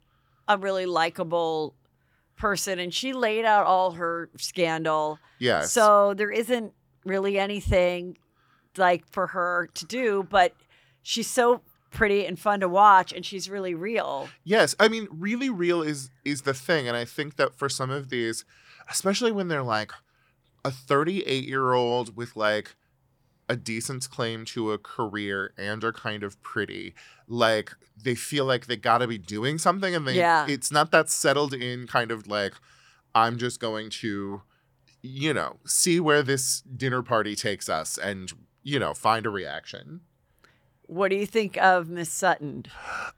a really likable person, and she laid out all her scandal. Yes, so there isn't really anything like for her to do, but she's so pretty and fun to watch and she's really real. Yes, I mean really real is is the thing and I think that for some of these especially when they're like a 38-year-old with like a decent claim to a career and are kind of pretty, like they feel like they got to be doing something and they yeah. it's not that settled in kind of like I'm just going to you know see where this dinner party takes us and you know find a reaction. What do you think of Miss Sutton?